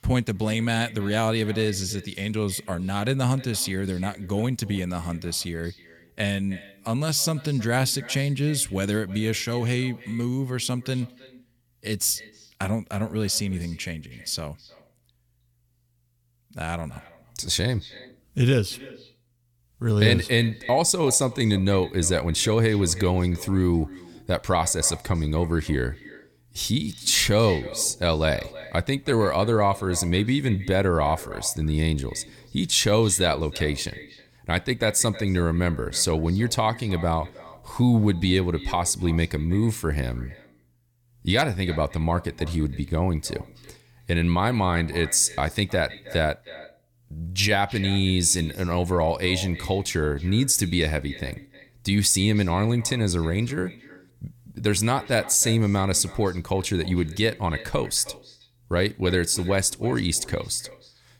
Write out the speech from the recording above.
point the blame at, the reality of it is is that the Angels are not in the hunt this year. They're not going to be in the hunt this year, and unless something drastic changes, whether it be a Shohei move or something, it's I don't I don't really see anything changing. So, I don't know. It's a shame. It is really and is. and also something to note is that when Shohei was going through that process of coming over here he chose LA. I think there were other offers and maybe even better offers than the Angels. He chose that location. And I think that's something to remember. So when you're talking about who would be able to possibly make a move for him, you got to think about the market that he would be going to. And in my mind it's I think that that Japanese and, and overall Asian culture needs to be a heavy thing. Do you see him in Arlington as a ranger? There's not that same amount of support and culture that you would get on a coast, right? Whether it's the West or East Coast.